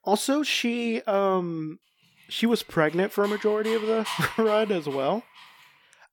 Also, she um, she was pregnant for a majority of the run as well.